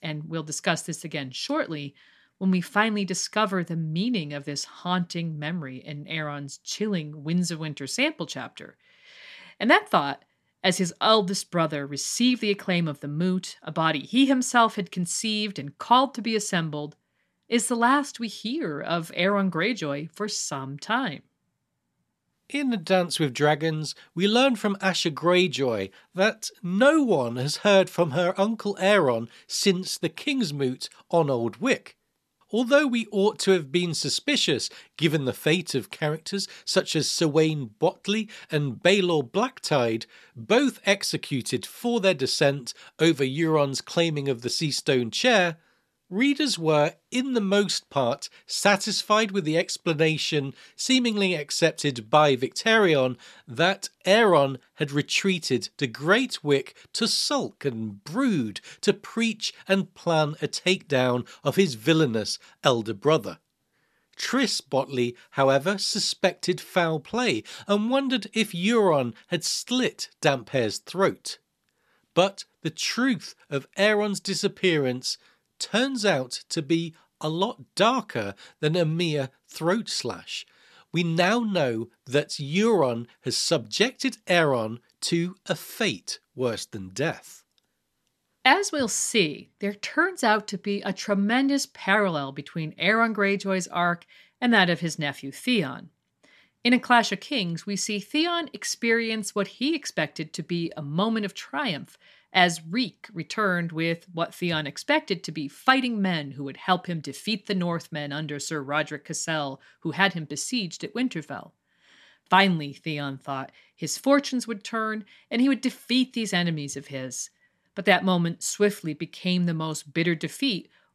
and we'll discuss this again shortly when we finally discover the meaning of this haunting memory in Aaron's chilling Winds of Winter sample chapter. And that thought, as his eldest brother received the acclaim of the moot, a body he himself had conceived and called to be assembled, is the last we hear of Aaron Greyjoy for some time. In the Dance with Dragons, we learn from Asha Greyjoy that no one has heard from her uncle Aeron since the King's moot on Old Wick. Although we ought to have been suspicious given the fate of characters such as Ser Wayne Botley and Baylor Blacktide, both executed for their descent over Euron's claiming of the Seastone Chair, Readers were, in the most part, satisfied with the explanation, seemingly accepted by Victorion, that Aeron had retreated to Wick to sulk and brood, to preach and plan a takedown of his villainous elder brother. Tris Botley, however, suspected foul play and wondered if Euron had slit Dampere's throat. But the truth of Aeron's disappearance. Turns out to be a lot darker than a mere throat slash. We now know that Euron has subjected Aaron to a fate worse than death. As we'll see, there turns out to be a tremendous parallel between Aaron Greyjoy's arc and that of his nephew Theon. In A Clash of Kings, we see Theon experience what he expected to be a moment of triumph. As Reek returned with what Theon expected to be fighting men who would help him defeat the Northmen under Sir Roderick Cassell, who had him besieged at Winterfell. Finally, Theon thought his fortunes would turn and he would defeat these enemies of his. But that moment swiftly became the most bitter defeat